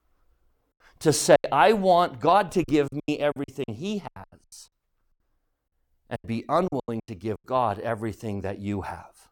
to say, I want God to give me everything He has? And be unwilling to give God everything that you have.